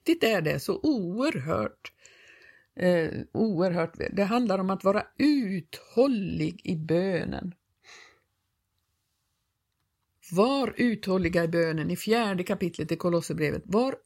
är det, så oerhört. Eh, oerhört. Det handlar om att vara uthållig i bönen. Var uthålliga i bönen i fjärde kapitlet i Kolosserbrevet. Var